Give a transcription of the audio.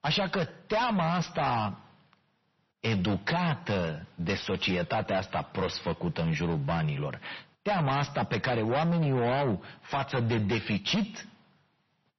Așa că teama asta educată de societatea asta prosfăcută în jurul banilor teama asta pe care oamenii o au față de deficit